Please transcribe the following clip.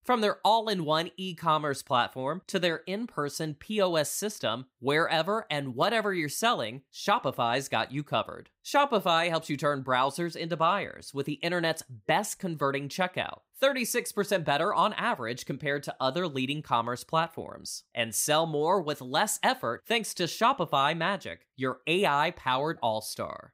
From their all in one e commerce platform to their in person POS system, wherever and whatever you're selling, Shopify's got you covered. Shopify helps you turn browsers into buyers with the internet's best converting checkout, 36% better on average compared to other leading commerce platforms. And sell more with less effort thanks to Shopify Magic, your AI powered all star.